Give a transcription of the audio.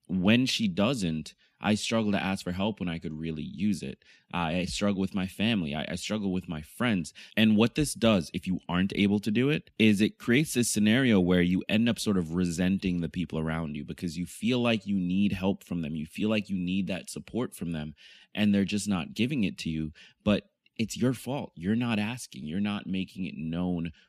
when she doesn't, I struggle to ask for help when I could really use it. I, I struggle with my family. I, I struggle with my friends. And what this does, if you aren't able to do it, is it creates this scenario where you end up sort of resenting the people around you because you feel like you need help from them. You feel like you need that support from them and they're just not giving it to you. But it's your fault. You're not asking. You're not making it known